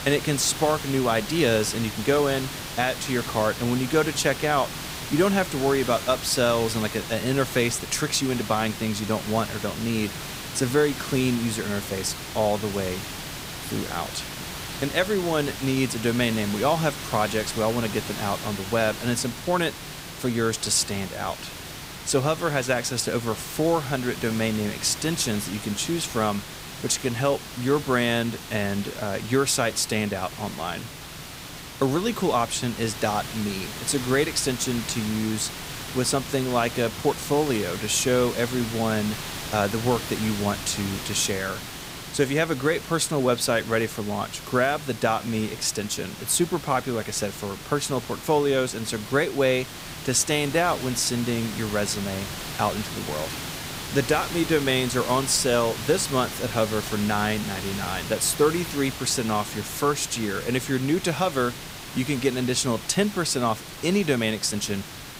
and it can spark new ideas and you can go in, add it to your cart and when you go to check out you don't have to worry about upsells and like an interface that tricks you into buying things you don't want or don't need. It's a very clean user interface all the way throughout. And everyone needs a domain name. We all have projects, we all want to get them out on the web, and it's important for yours to stand out. So, Hover has access to over 400 domain name extensions that you can choose from, which can help your brand and uh, your site stand out online a really cool option is me it's a great extension to use with something like a portfolio to show everyone uh, the work that you want to, to share so if you have a great personal website ready for launch grab the me extension it's super popular like i said for personal portfolios and it's a great way to stand out when sending your resume out into the world the .me domains are on sale this month at Hover for $9.99. That's 33% off your first year. And if you're new to Hover, you can get an additional 10% off any domain extension